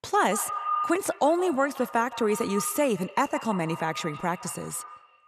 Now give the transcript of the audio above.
Plus, Quince only works with factories that use safe and ethical manufacturing practices.